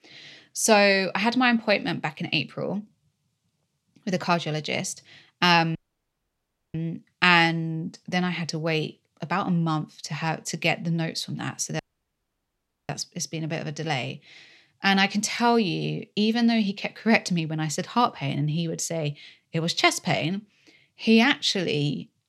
so i had my appointment back in april with a cardiologist um, and then i had to wait about a month to have to get the notes from that so that's it's been a bit of a delay and i can tell you even though he kept correcting me when i said heart pain and he would say it was chest pain he actually